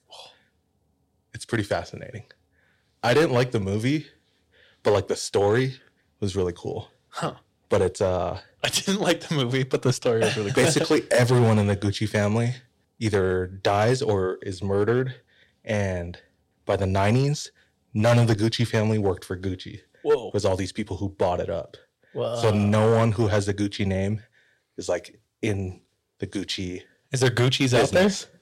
it's pretty fascinating i didn't like the movie but like the story was really cool Huh? but it's uh i didn't like the movie but the story was really cool basically everyone in the gucci family either dies or is murdered and by the 90s none of the gucci family worked for gucci Whoa. it was all these people who bought it up Whoa. so no one who has a gucci name is like in the Gucci. Is there Gucci's business? out there?